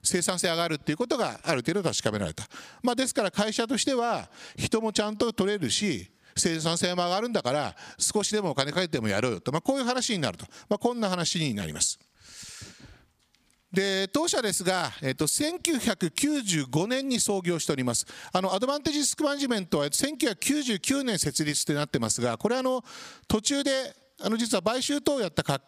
生産性が上がるということがある程度確かめられた、まあ、ですから会社としては人もちゃんと取れるし生産性も上がるんだから少しでもお金かけてもやろうよと、まあ、こういう話になると、まあ、こんな話になりますで当社ですが、えー、と1995年に創業しておりますあのアドバンテージ・スク・マネジメントは1999年設立となってますがこれはの途中であの実は買収等をやった